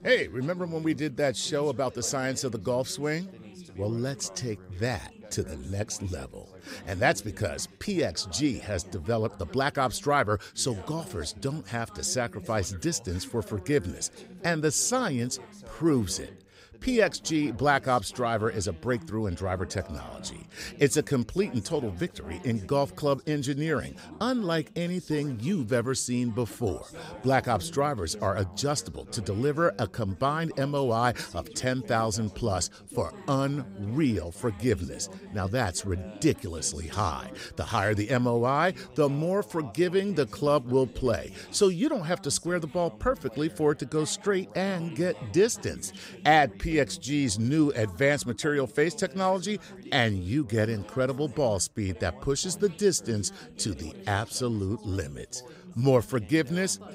remember when we did that show about the science of the golf swing? Well, let's take that to the next level. And that's because PXG has developed the Black Ops driver so golfers don't have to sacrifice distance for forgiveness and the science. Proves it. PXG Black Ops Driver is a breakthrough in driver technology. It's a complete and total victory in golf club engineering, unlike anything you've ever seen before. Black Ops drivers are adjustable to deliver a combined MOI of 10,000 plus for unreal forgiveness. Now that's ridiculously high. The higher the MOI, the more forgiving the club will play, so you don't have to square the ball perfectly for it to go straight and get distant. Add PXG's new advanced material face technology. And you get incredible ball speed that pushes the distance to the absolute limits. More forgiveness,